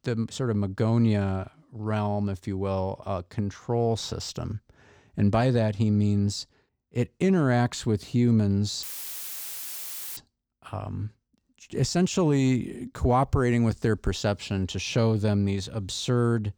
the sort of magonia realm, if you will, a control system, and by that he means it interacts with humans, um, essentially cooperating with their perception to show them these absurd